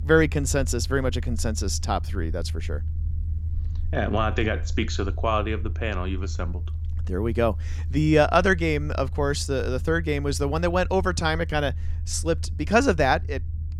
very consensus, very much a consensus top three. That's for sure. Yeah, well, I think that speaks to the quality of the panel you've assembled. There we go. The uh, other game, of course, the the third game was the one that went overtime. It kind of slipped because of that. It